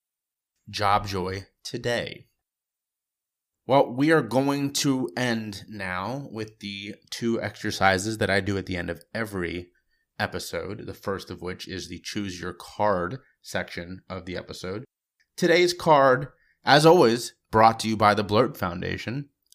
Job Joy today. Well, we are going to end now with the two exercises that I do at the end of every Episode, the first of which is the choose your card section of the episode. Today's card, as always, brought to you by the Blurt Foundation.